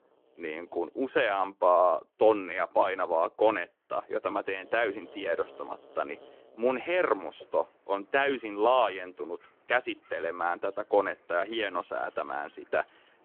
niin kuin useampaa tonnia painavaa konetta, jota mä teen täysin tiedostamattani mun hermosto on täysin laajentunut käsittelemään tätä konetta ja hienosäätämään sitä,